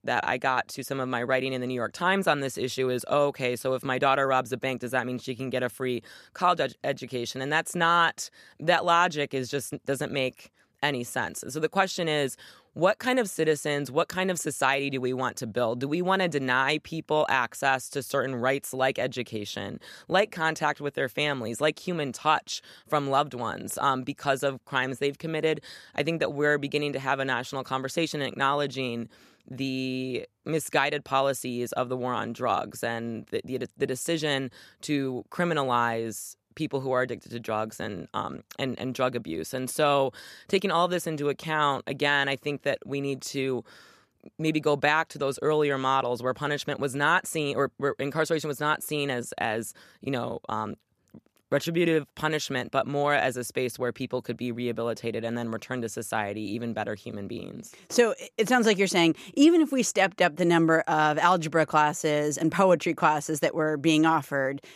that I got to some of my writing in the New York Times on this issue is, oh, okay, so if my daughter robs a bank, does that mean she can get a free college ed- education? And that's not that logic is just doesn't make any sense. So the question is. What kind of citizens, what kind of society do we want to build? Do we want to deny people access to certain rights like education, like contact with their families, like human touch from loved ones um, because of crimes they've committed? I think that we're beginning to have a national conversation acknowledging the misguided policies of the war on drugs and the, the, the decision to criminalize. People who are addicted to drugs and, um, and and drug abuse, and so taking all of this into account, again, I think that we need to maybe go back to those earlier models where punishment was not seen, or where incarceration was not seen as as you know um, retributive punishment, but more as a space where people could be rehabilitated and then return to society even better human beings. So it sounds like you're saying even if we stepped up the number of algebra classes and poetry classes that were being offered.